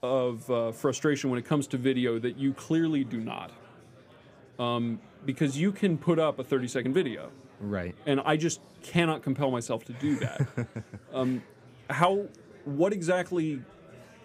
of uh, frustration when it comes to video that you clearly do not. Um, because you can put up a 30 second video. Right. And I just cannot compel myself to do that. um, how. What exactly.